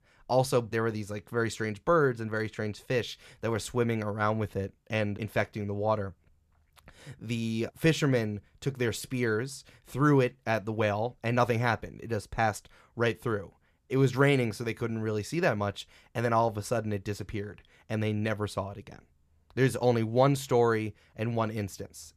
also there were these like very strange birds and very strange fish that were swimming around with it and infecting the water the fishermen took their spears, threw it at the whale, and nothing happened. It just passed right through. It was raining, so they couldn't really see that much, and then all of a sudden it disappeared, and they never saw it again. There's only one story and one instance,